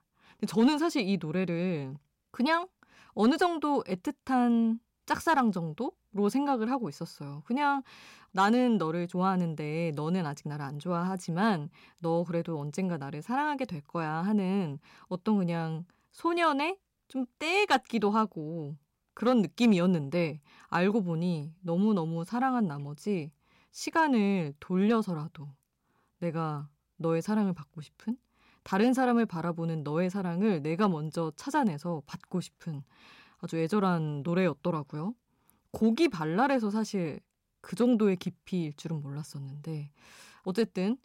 저는 사실 이 노래를 그냥 어느 정도 애틋한 짝사랑 정도로 생각을 하고 있었어요. 그냥 나는 너를 좋아하는데 너는 아직 나를 안 좋아하지만 너 그래도 언젠가 나를 사랑하게 될 거야하는 어떤 그냥 소년의 좀때 같기도 하고 그런 느낌이었는데 알고 보니 너무 너무 사랑한 나머지. 시간을 돌려서라도 내가 너의 사랑을 받고 싶은 다른 사람을 바라보는 너의 사랑을 내가 먼저 찾아내서 받고 싶은 아주 애절한 노래였더라고요. 곡이 발랄해서 사실 그 정도의 깊이일 줄은 몰랐었는데 어쨌든